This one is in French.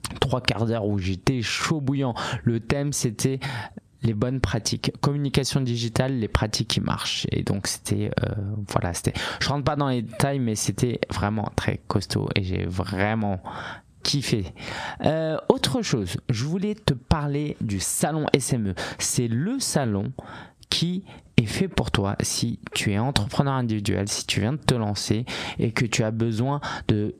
trois quarts d'heure où j'étais chaud bouillant le thème c'était les bonnes pratiques, communication digitale, les pratiques qui marchent. Et donc c'était, euh, voilà, c'était. Je rentre pas dans les détails, mais c'était vraiment très costaud et j'ai vraiment kiffé. Euh, autre chose, je voulais te parler du salon SME. C'est le salon qui et fait pour toi si tu es entrepreneur individuel si tu viens de te lancer et que tu as besoin de